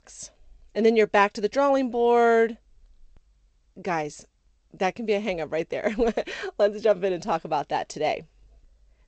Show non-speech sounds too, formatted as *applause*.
And then you're back to the drawing board. Guys, that can be a hang up right there. *laughs* Let's jump in and talk about that today.